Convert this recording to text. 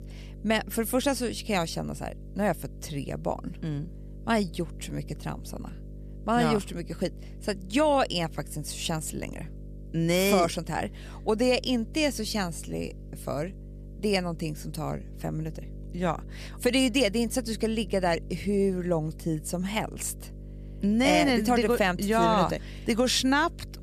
Men för det första så kan jag känna så här, nu har jag fått tre barn. Mm. Man har gjort så mycket trams, Anna. Man har ja. gjort så mycket skit. Så att Jag är faktiskt inte så känslig längre Nej. för sånt här. Och det jag inte är så känslig för, det är någonting som tar fem minuter. Ja. För det det. är ju det, det är inte så att du ska ligga där hur lång tid som helst. Nej, det går snabbt